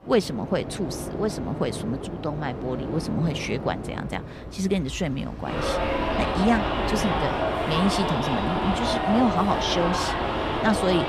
为什么会猝死，为什么会什么主动脉剥离，为什么会血管怎样怎样，其实跟你的睡眠有关系。哎，一样就是你的免疫系统什么，你你就是没有好好休息，那所以